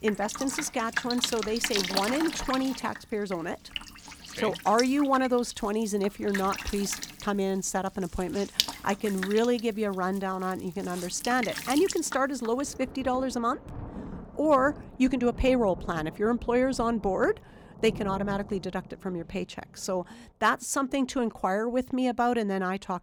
invest in saskatchewan so they say 1 in 20 taxpayers own it Kay. so are you one of those 20s and if you're not please come in and set up an appointment. I can really give you a rundown on you can understand it. And you can start as low as $50 a month, or you can do a payroll plan. If your employer is on board, they can automatically deduct it from your paycheck. So that's something to inquire with me about and then I